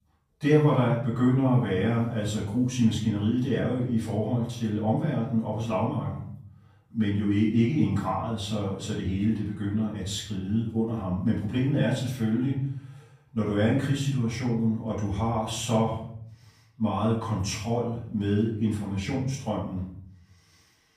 Der, hvor der begynder at være altså grus i maskineriet, det er jo i forhold til omverdenen og på slagmarken. Men jo ikke i en grad, så, så det hele det begynder at skride under ham. Men problemet er selvfølgelig, når du er i en krigssituation, og du har så meget kontrol med informationsstrømmen,